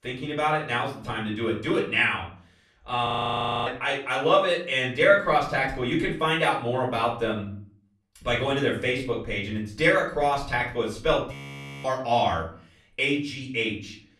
thinking about it, now's the time to do it. Do it now. Um, but I, I love it. And Dara Cross Tactical, you can find out more about them by going to their Facebook page. And it's Dara Cross Tactical. It's spelled D R R A G H.